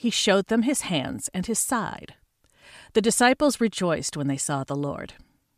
he showed them his hands and his side. The disciples rejoiced when they saw the Lord.